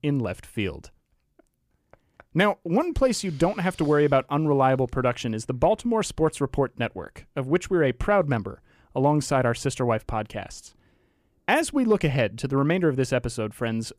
in left field. Now, one place you don't have to worry about unreliable production is the Baltimore Sports Report Network, of which we're a proud member. Alongside our sister wife podcasts. As we look ahead to the remainder of this episode, friends,